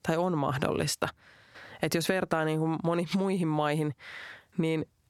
tai on mahdollista. Että jos vertaa niin moni muihin maihin, niin